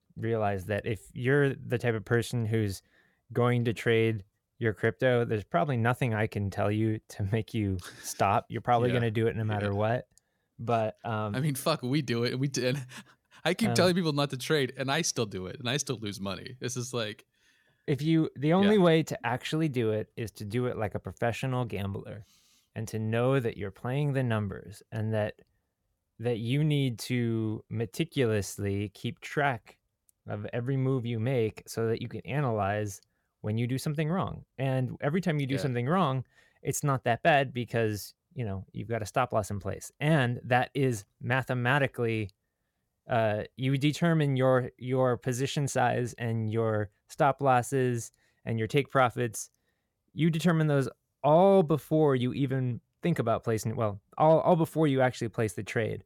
realized that if you're the type of person who's going to trade your crypto, there's probably nothing I can tell you to make you stop. You're probably yeah. going to do it no matter yeah. what. But um, I mean, fuck, we do it. We did. I keep um, telling people not to trade and I still do it and I still lose money. This is like if you the yeah. only way to actually do it is to do it like a professional gambler and to know that you're playing the numbers and that that you need to meticulously keep track of every move you make so that you can analyze when you do something wrong. And every time you do yeah. something wrong, it's not that bad because, you know, you've got a stop loss in place. And that is mathematically uh, you determine your your position size and your stop losses and your take profits. You determine those all before you even think about placing. Well, all all before you actually place the trade.